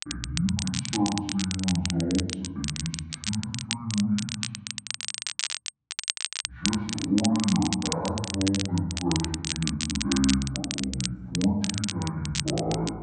and you could start seeing results in just two to three weeks. Just order your at home impression kit today for only